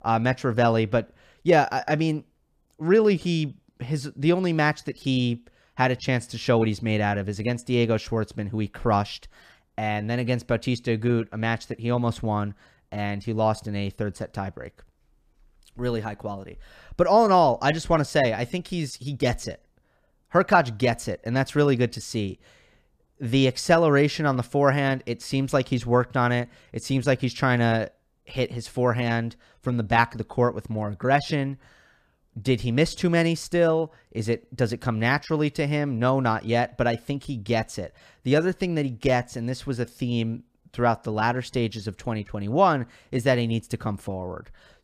Uh Metrovelli, but yeah, I, I mean, really, he his the only match that he had a chance to show what he's made out of is against Diego Schwartzman who he crushed and then against Bautista Agut a match that he almost won and he lost in a third set tiebreak really high quality but all in all I just want to say I think he's he gets it herkach gets it and that's really good to see the acceleration on the forehand it seems like he's worked on it it seems like he's trying to hit his forehand from the back of the court with more aggression did he miss too many still? Is it does it come naturally to him? No, not yet, but I think he gets it. The other thing that he gets and this was a theme throughout the latter stages of 2021 is that he needs to come forward.